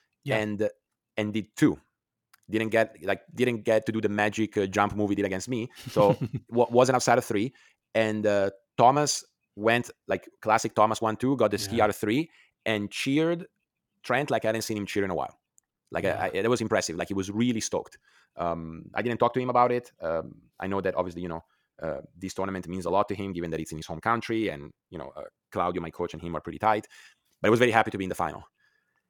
yeah. and and did two. Didn't get like, didn't get to do the magic uh, jump movie, did against me. So, what wasn't outside of three. And uh, Thomas went like classic Thomas one, two, got the yeah. ski out of three and cheered Trent like I hadn't seen him cheer in a while. Like, that yeah. I, I, was impressive. Like, he was really stoked. Um, I didn't talk to him about it. Um, I know that, obviously, you know. Uh, this tournament means a lot to him given that it's in his home country and you know uh, claudio my coach and him are pretty tight but i was very happy to be in the final